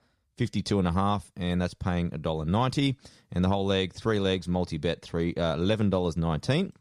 52 and that's paying $1.90 and the whole leg three legs multi bet 3 uh,